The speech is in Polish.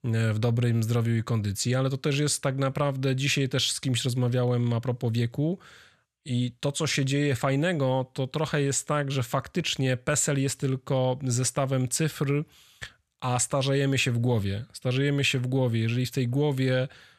w dobrym zdrowiu i kondycji, ale to też jest tak naprawdę, dzisiaj też z kimś rozmawiałem a propos wieku i to co się dzieje fajnego, to trochę jest tak, że faktycznie PESEL jest tylko zestawem cyfr a starzejemy się w głowie, starzejemy się w głowie. Jeżeli w tej głowie